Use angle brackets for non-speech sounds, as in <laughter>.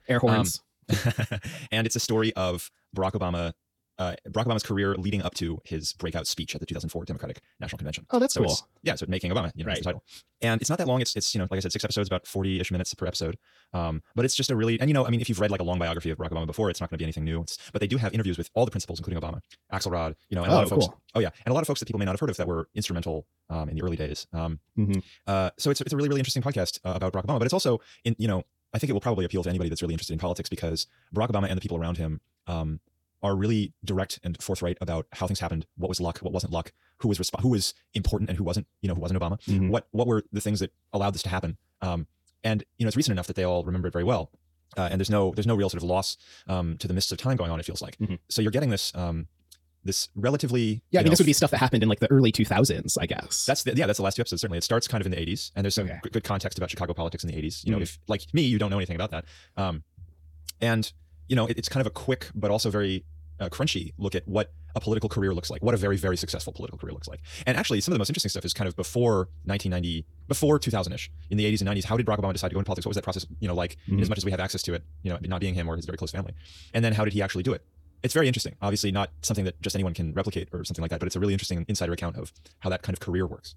Air horns. Um, <laughs> <laughs> and it's a story of Barack Obama, uh, Barack Obama's career leading up to his breakout speech at the 2004 Democratic national convention. Oh, that's so cool. It's, yeah. So making Obama, you know, right. that's the title and it's not that long. It's, it's, you know, like I said, six episodes, about 40 ish minutes per episode. Um, but it's just a really, and you know, I mean, if you've read like a long biography of Barack Obama before, it's not going to be anything new. It's, but they do have interviews with all the principals, including Obama, Axelrod, you know, and a oh, lot of cool. folks. Oh yeah. And a lot of folks that people may not have heard of that were instrumental, um, in the early days. Um, Mhm. Uh so it's a, it's a really really interesting podcast uh, about Barack Obama, but it's also in you know I think it will probably appeal to anybody that's really interested in politics because Barack Obama and the people around him um, are really direct and forthright about how things happened, what was luck, what wasn't luck, who was resp- who was important and who wasn't, you know, who wasn't Obama. Mm-hmm. What what were the things that allowed this to happen? Um, and you know it's recent enough that they all remember it very well, uh, and there's no there's no real sort of loss um, to the mists of time going on. It feels like mm-hmm. so you're getting this um this relatively yeah. I mean, know, this would be stuff that happened in like the early two thousands, I guess. That's the yeah. That's the last two episodes. Certainly, it starts kind of in the eighties, and there's some okay. g- good context about Chicago politics in the eighties. You know mm-hmm. if. Like me, you don't know anything about that. Um, and, you know, it, it's kind of a quick but also very uh, crunchy look at what a political career looks like, what a very, very successful political career looks like. And actually, some of the most interesting stuff is kind of before 1990, before 2000 ish, in the 80s and 90s. How did Barack Obama decide to go into politics? What was that process, you know, like in mm-hmm. as much as we have access to it? You know, not being him or his very close family. And then how did he actually do it? It's very interesting. Obviously, not something that just anyone can replicate or something like that, but it's a really interesting insider account of how that kind of career works.